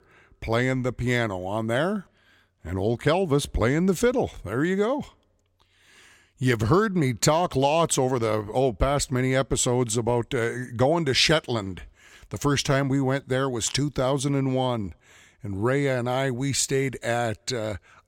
playing the piano on there, and old Kelvis playing the fiddle. There you go. You've heard me talk lots over the old oh, past many episodes about uh, going to Shetland. The first time we went there was two thousand and one, and Raya and I we stayed at